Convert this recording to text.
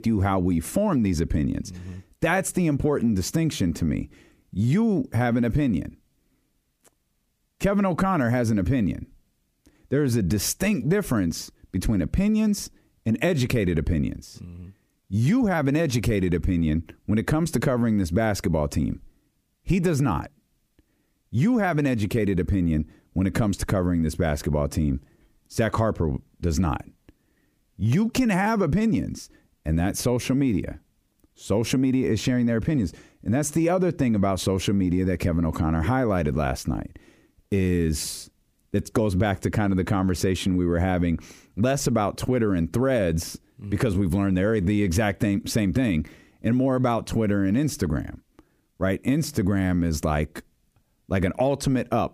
you how we form these opinions mm-hmm. that's the important distinction to me you have an opinion kevin o'connor has an opinion there is a distinct difference between opinions and educated opinions mm-hmm. you have an educated opinion when it comes to covering this basketball team he does not you have an educated opinion when it comes to covering this basketball team zach harper does not. you can have opinions and that's social media social media is sharing their opinions and that's the other thing about social media that kevin o'connor highlighted last night is it goes back to kind of the conversation we were having less about twitter and threads because we've learned there the exact same thing and more about twitter and instagram right instagram is like like an ultimate up